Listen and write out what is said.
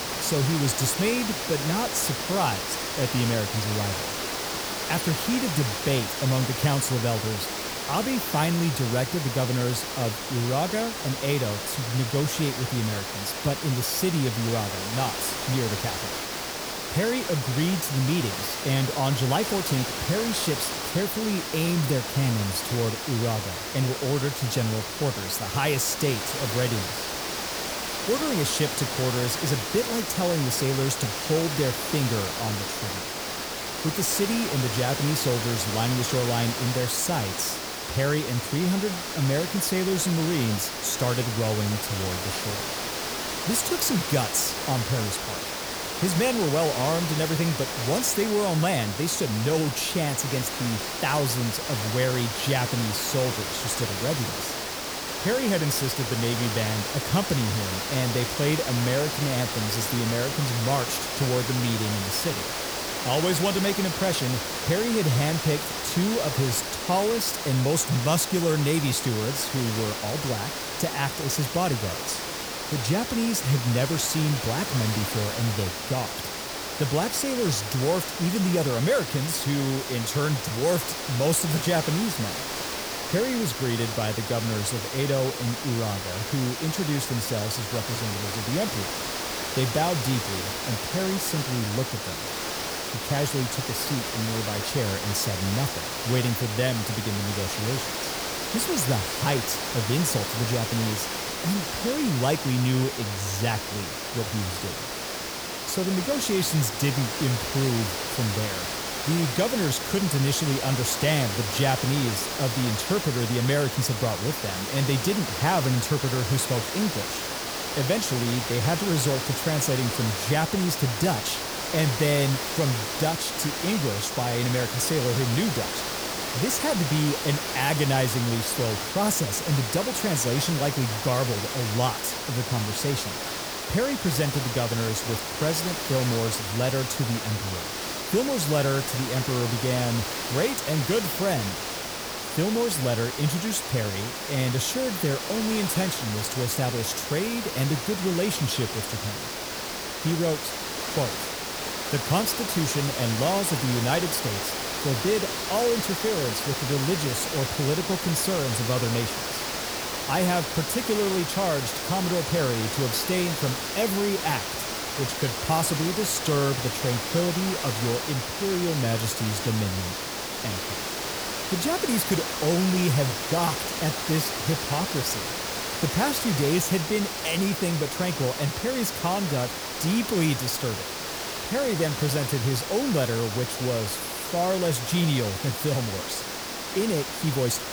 So he was dismayed but not surprised at the Americans' arrival. After heated debate among the Council of Elders, Abe finally directed the governors of Uraga and Edo to negotiate with the Americans, but in the city of Uraga, not near the capital. Perry agreed to the meetings, and on July 14th, Perry's ships carefully aimed their cannons toward Uraga and were ordered to General Quarters, the highest state of readiness. Ordering a ship to quarters is a bit like telling the sailors to hold their finger on the trigger. With the city and the Japanese soldiers lining the shoreline in their sights, Perry and 300 American sailors and Marines started rowing toward the shore. This took some guts on Perry's part. His men were well armed and everything, but once they were on land, they stood no chance against the thousands of wary Japanese soldiers who stood at readiness. Perry had insisted the Navy band accompany him, and they played American anthems as the Americans marched toward the meeting in the city. Always one to make an impression, Perry had handpicked two of his tallest and most muscular Navy stewards, who were all black, to act as his bodyguards. The Japanese had never seen black men before, and they gawked. The black sailors dwarfed even the other Americans, who in turn dwarfed most of the Japanese men. Perry was greeted by the governors of Edo and Uraga, who introduced themselves as representatives of the Emperor. They bowed deeply, and Perry simply looked at them. He casually took a seat in a nearby chair and said nothing, waiting for them to begin the negotiations. This was the height of insult to the Japanese, and Perry likely knew exactly what he was doing. So the negotiations didn't improve from there. The governors couldn't initially understand the Japanese of the interpreter the Americans had brought with them, and they didn't have an interpreter who spoke English. Eventually, they had to resort to translating from Japanese to Dutch, and then from Dutch to English by an American sailor who knew Dutch. This had to be an agonizingly slow process, and the double translation likely garbled a lot of the conversation. Perry presented the governors with President Fillmore's letter to the Emperor. Fillmore's letter to the Emperor began, Great and good friend. Fillmore's letter introduced Perry and assured their only intention was to establish trade and a good relationship with Japan. He wrote, quote, The Constitution and laws of the United States forbid all interference with the religious or political concerns of other nations. I have particularly charged Commodore Perry to abstain from every act which could possibly disturb the tranquility of your Imperial Majesty's dominion. End quote. The Japanese could only have gawked at this hypocrisy. The past few days had been anything but tranquil, and Perry's conduct deeply disturbing. Perry then presented his own letter, which was far less genial than Fillmore's. In it, he voiced